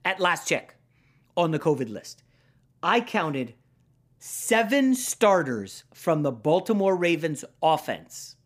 at last check on the covid list i counted seven starters from the baltimore ravens offense